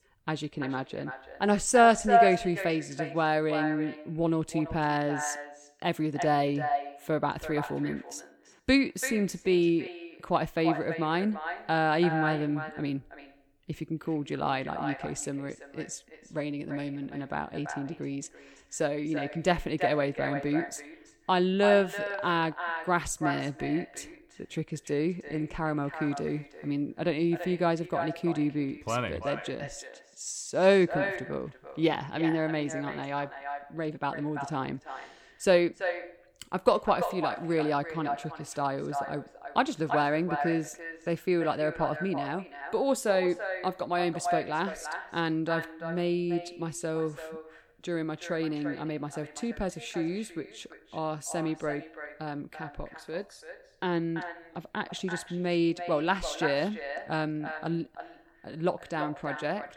as you can imagine. And I certainly go through phases of wearing one or two pairs every other day for about 3 or 4 months. Boots seem to be quite a favorite of mine. Uh, I even wear them. I mean, if you can call July like UK summer, it, it's raining at the moment and about 18 degrees. So, you know, you can definitely get away with wearing boots. I love our grassmere boot that Trickers do in caramel kudu. I mean, I don't know if you guys have got any kudu boots, Plenty. but they're just so comfortable. Yeah, I mean, they're amazing, aren't they? I rave about them all the time. So, I've got quite a few like really iconic Tricker styles that I, I just love wearing because. They feel like they're a part of me now. But also, I've got my own bespoke last, and I've made myself, during my training, I made myself two pairs of shoes, which are semi broke um, cap Oxfords. And I've actually just made, well, last year, um, a, a lockdown